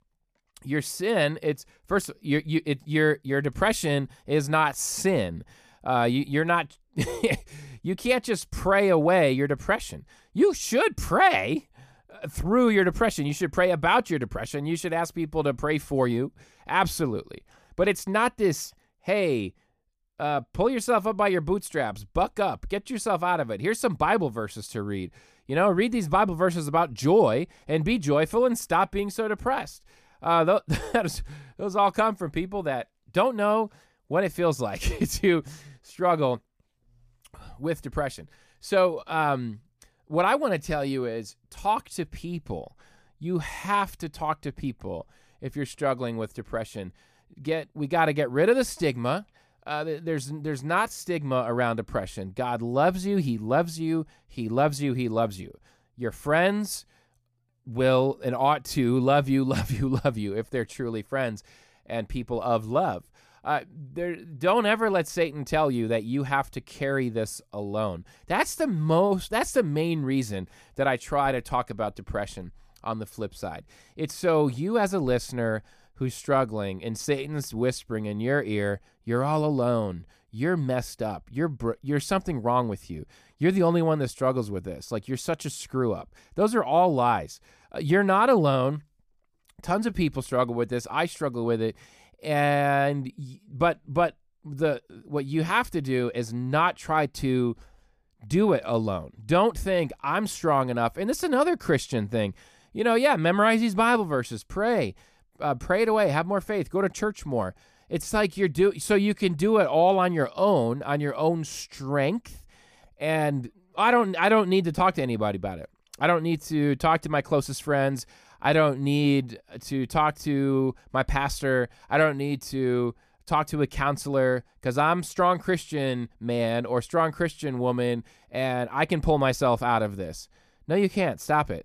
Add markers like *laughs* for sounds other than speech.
your sin—it's first. Your you, your your depression is not sin. Uh, you are not. *laughs* you can't just pray away your depression. You should pray uh, through your depression. You should pray about your depression. You should ask people to pray for you. Absolutely. But it's not this. Hey, uh, pull yourself up by your bootstraps. Buck up. Get yourself out of it. Here's some Bible verses to read. You know, read these Bible verses about joy and be joyful and stop being so depressed. Uh, those, those, those all come from people that don't know what it feels like to struggle with depression. So, um, what I want to tell you is talk to people. You have to talk to people if you're struggling with depression. Get, we got to get rid of the stigma. Uh, there's, there's not stigma around depression. God loves you. He loves you. He loves you. He loves you. Your friends. Will and ought to love you, love you, love you. If they're truly friends and people of love, Uh, there don't ever let Satan tell you that you have to carry this alone. That's the most. That's the main reason that I try to talk about depression. On the flip side, it's so you, as a listener who's struggling, and Satan's whispering in your ear: "You're all alone. You're messed up. You're you're something wrong with you. You're the only one that struggles with this. Like you're such a screw up." Those are all lies you're not alone tons of people struggle with this i struggle with it and but but the what you have to do is not try to do it alone don't think i'm strong enough and this is another christian thing you know yeah memorize these bible verses pray uh, pray it away have more faith go to church more it's like you're do so you can do it all on your own on your own strength and i don't i don't need to talk to anybody about it i don't need to talk to my closest friends i don't need to talk to my pastor i don't need to talk to a counselor because i'm strong christian man or strong christian woman and i can pull myself out of this no you can't stop it